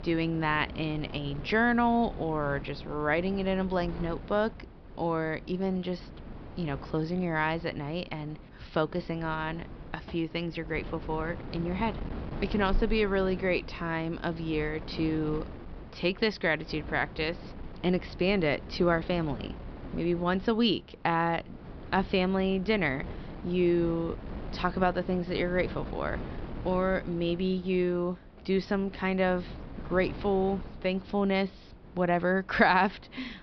doing that in a journal or just writing it in a blank notebook or even just, you know, closing your eyes at night and focusing on. A few things you're grateful for in your head. It can also be a really great time of year to take this gratitude practice and expand it to our family. Maybe once a week at a family dinner, you talk about the things that you're grateful for. Or maybe you do some kind of grateful, thankfulness, whatever craft